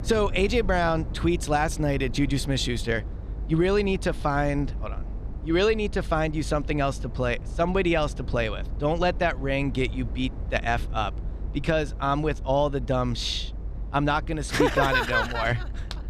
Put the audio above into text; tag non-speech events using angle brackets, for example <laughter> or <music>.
So AJ Brown tweets last night at Juju Smith Schuster. You really need to find hold on. You really need to find you something else to play, somebody else to play with. Don't let that ring get you beat the F up. Because I'm with all the dumb shh, I'm not gonna speak <laughs> on it no more.